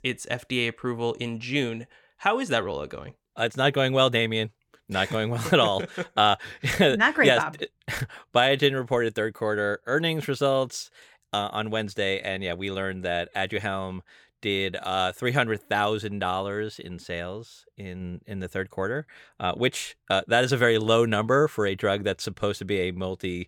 its FDA approval in June. How is that rollout going? Uh, it's not going well, Damien. Not going well at all. Uh, not great. Yes. Bob. Biogen reported third quarter earnings results. Uh, on wednesday and yeah we learned that adjuhelm did uh, $300000 in sales in, in the third quarter uh, which uh, that is a very low number for a drug that's supposed to be a multi